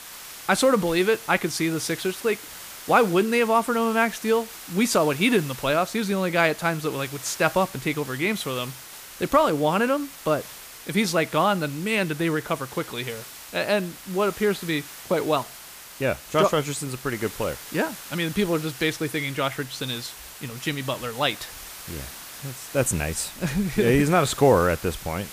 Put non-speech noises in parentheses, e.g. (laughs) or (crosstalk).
i sort of believe it i could see the sixers like why wouldn't they have offered him a max deal we saw what he did in the playoffs he was the only guy at times that would, like, would step up and take over games for them they probably wanted him but if he's like gone then man did they recover quickly here and what appears to be quite well yeah, Josh jo- Richardson's a pretty good player. Yeah. I mean, people are just basically thinking Josh Richardson is, you know, Jimmy Butler light. Yeah. That's that's nice. (laughs) yeah, he's not a scorer at this point.